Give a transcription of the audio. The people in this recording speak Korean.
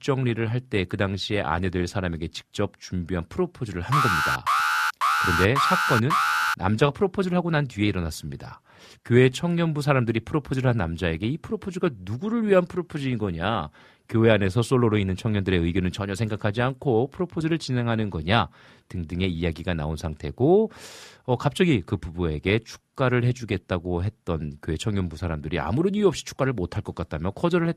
할때그 당시에 아내 될 사람에게 직접 준비한 프로포즈를 한 겁니다. 그런데 사건은 남자가 프로포즈를 하고 난 뒤에 일어났습니다. 교회 청년부 사람들이 프로포즈를 한 남자에게 이 프로포즈가 누구를 위한 프로포즈인 거냐? 교회 안에서 솔로로 있는 청년들의 의견은 전혀 생각하지 않고 프로포즈를 진행하는 거냐 등등의 이야기가 나온 상태고 어 갑자기 그 부부에게 축가를 해주겠다고 했던 교회 청년부 사람들이 아무런 이유 없이 축가를 못할 것 같다며 거절을